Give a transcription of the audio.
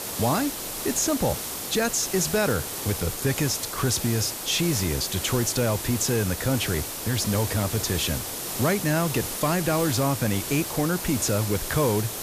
Why? It's simple. Jets is better. With the thickest, crispiest, cheesiest Detroit style pizza in the country, there's no competition. Right now, get $5 off any eight corner pizza with